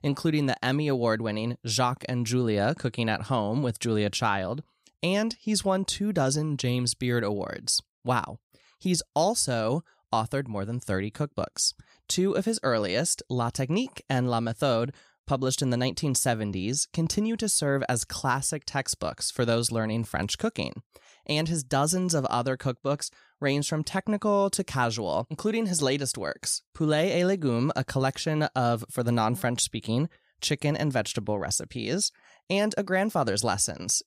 including the Emmy award winning Jacques and Julia cooking at home with Julia Child. And he's won two dozen James Beard awards. Wow. He's also authored more than 30 cookbooks. Two of his earliest, La Technique and La Methode, published in the 1970s continue to serve as classic textbooks for those learning French cooking. And his dozens of other cookbooks range from technical to casual, including his latest works, Poulet et Légumes, a collection of for the non-French speaking chicken and vegetable recipes, and A Grandfather's Lessons,